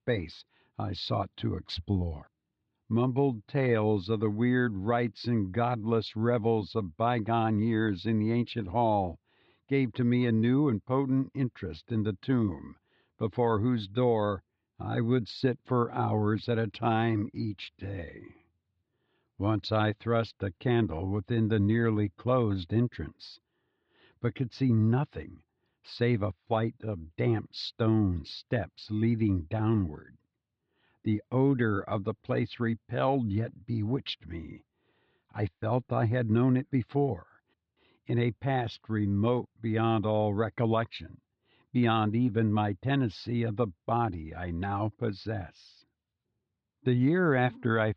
I sought to explore. Mumbled tales of the weird rites and godless revels of bygone years in the ancient hall gave to me a new and potent interest in the tomb, before whose door I would sit for hours at a time each day. Once I thrust a candle within the nearly closed entrance. But could see nothing save a flight of damp stone steps leading downward. The odor of the place repelled yet bewitched me. I felt I had known it before, in a past remote beyond all recollection, beyond even my tenancy of the body I now possess. The year after I